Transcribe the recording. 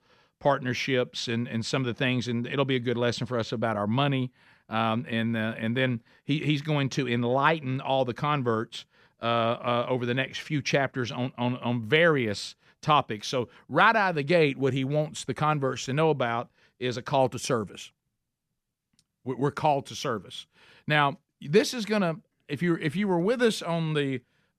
partnerships and and some of the things, and it'll be a good lesson for us about our money. Um, and uh, and then he he's going to enlighten all the converts uh, uh, over the next few chapters on, on on various topics. So right out of the gate, what he wants the converts to know about is a call to service. We're called to service. Now this is gonna if you if you were with us on the.